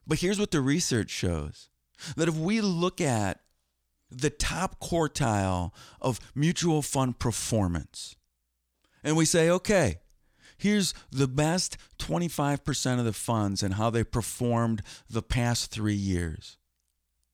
but here's what the research shows that if we look at the top quartile of mutual fund performance. And we say, okay, here's the best 25% of the funds and how they performed the past three years.